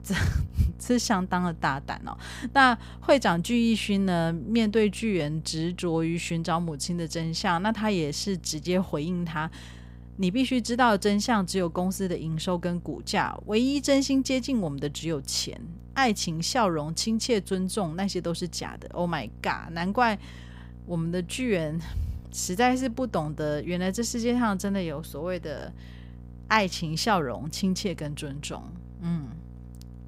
这，是相当的大胆哦。那会长巨义勋呢？面对巨人，执着于寻找母亲的真相，那他也是直接回应他。你必须知道真相，只有公司的营收跟股价，唯一真心接近我们的只有钱。爱情、笑容、亲切、尊重，那些都是假的。Oh my god！难怪我们的巨猿实在是不懂得，原来这世界上真的有所谓的爱情、笑容、亲切跟尊重。嗯